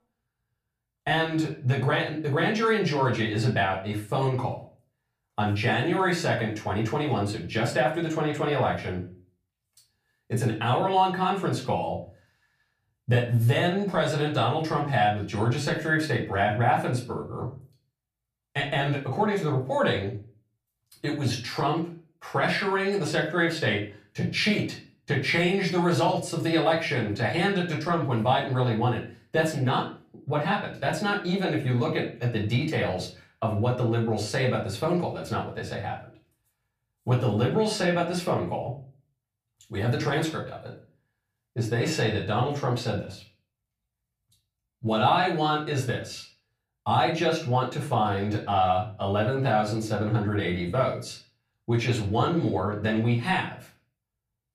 And the grand, the grand jury in Georgia is about a phone call on January 2nd, 2021. So just after the 2020 election, it's an hour long conference call that then-president donald trump had with georgia secretary of state brad raffensberger. and according to the reporting, it was trump pressuring the secretary of state to cheat, to change the results of the election, to hand it to trump when biden really won it. that's not what happened. that's not even, if you look at, at the details of what the liberals say about this phone call, that's not what they say happened. what the liberals say about this phone call, we have the transcript of it. Is they say that Donald Trump said this. What I want is this. I just want to find uh, 11,780 votes, which is one more than we have.